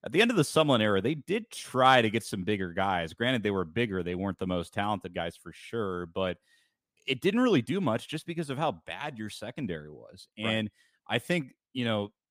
at the end of the Sumlin era they did try to get some bigger guys. Granted they were bigger, they weren't the most talented guys for sure, but it didn't really do much just because of how bad your secondary was. Right. And I think, you know,